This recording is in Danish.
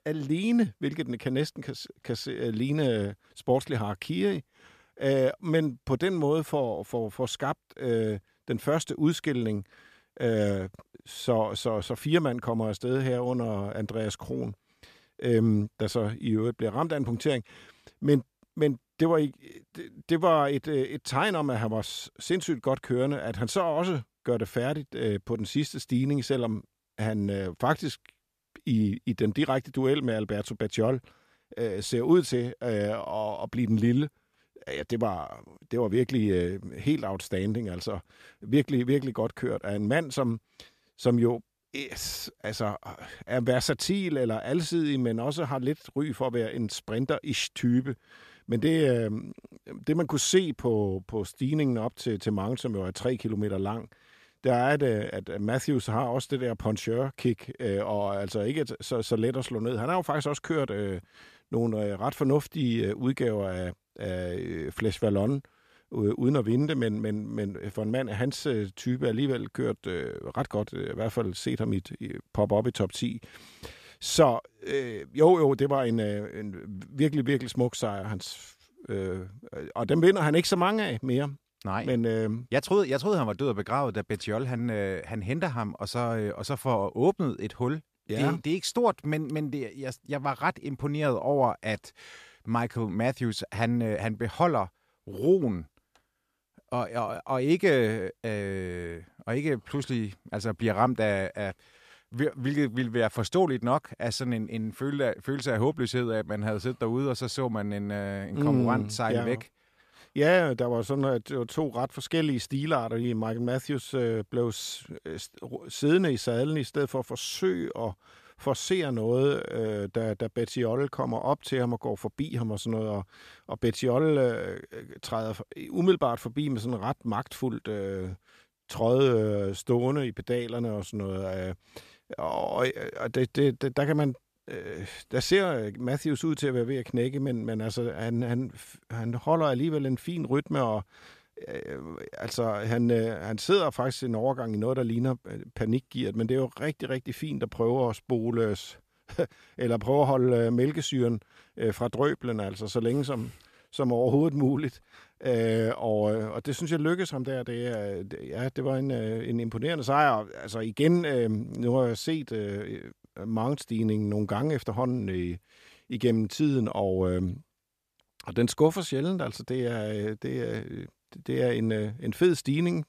alene, hvilket den kan næsten kan ligne Sportslig harakiri, øh, men på den måde for for for skabt øh, den første udskilling, øh, så så, så fire kommer afsted her under Andreas Kron, øh, der så i øvrigt bliver ramt af en punktering, men men det var ikke, det var et et tegn om at han var Sindssygt godt kørende at han så også gør det færdigt øh, på den sidste stigning selvom han øh, faktisk i, i den direkte duel med Alberto Bajol øh, ser ud til øh, at, at blive den lille. Ja, det var det var virkelig øh, helt outstanding, altså virkelig virkelig godt kørt af en mand som som jo yes, altså er versatil eller alsidig, men også har lidt ry for at være en sprinterish type. Men det øh, det man kunne se på på stigningen op til, til mange som jo er tre kilometer lang det er, at, at Matthews har også det der poncheur-kick, og altså ikke et, så, så let at slå ned. Han har jo faktisk også kørt øh, nogle øh, ret fornuftige øh, udgaver af, af Flash øh, uden at vinde men, men, men for en mand af hans øh, type er alligevel kørt øh, ret godt, øh, i hvert fald set ham i, i pop-up i top 10. Så øh, jo, jo, det var en, øh, en virkelig, virkelig smuk sejr. Hans, øh, og dem vinder han ikke så mange af mere. Nej. Men øh... jeg troede jeg troede, han var død og begravet da Petiol han øh, han henter ham og så øh, og så får åbnet et hul. Ja. Det, det er ikke stort, men, men det, jeg, jeg var ret imponeret over at Michael Matthews han øh, han beholder roen og, og, og ikke øh, og ikke pludselig altså bliver ramt af, af hvilket vil være forståeligt nok af sådan en en følelse af, følelse af håbløshed, af, at man havde siddet derude og så så man en øh, en konkurrent sejle mm, ja. væk. Ja, der var sådan at det var to ret forskellige stilarter i, Michael Matthews øh, blev s- s- siddende i sadlen i stedet for at forsøge at forse noget, øh, da, da Betty Olle kommer op til ham og går forbi ham og sådan noget. Og, og Betty Oll, øh, træder for, umiddelbart forbi med sådan en ret magtfuldt øh, tråd øh, stående i pedalerne og sådan noget. Og, og, og det, det, det, der kan man. Øh, der ser Matthews ud til at være ved at knække men, men altså, han han han holder alligevel en fin rytme og øh, altså han øh, han sidder faktisk i en overgang i noget der ligner panikgivet, men det er jo rigtig rigtig fint at prøve at os eller prøve at holde øh, mælkesyren øh, fra drøblen altså så længe som som overhovedet muligt øh, og øh, og det synes jeg lykkedes ham der det øh, er det, ja, det var en øh, en imponerende sejr altså igen øh, nu har jeg set øh, mountstigning nogle gange efterhånden i, igennem tiden, og, øh, og den skuffer sjældent. Altså, det er, det er, det er en, øh, en fed stigning